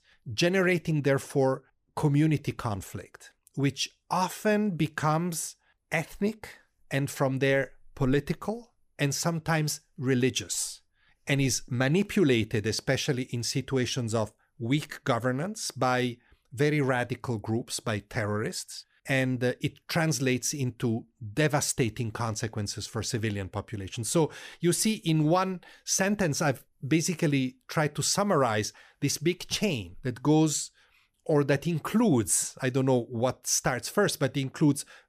generating therefore community conflict, which Often becomes ethnic and from there political and sometimes religious and is manipulated, especially in situations of weak governance by very radical groups, by terrorists, and it translates into devastating consequences for civilian populations. So you see, in one sentence, I've basically tried to summarize this big chain that goes or that includes i don't know what starts first but includes